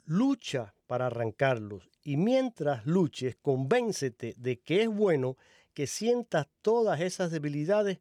lucha para arrancarlos. Y mientras luches, convéncete de que es bueno que sientas todas esas debilidades.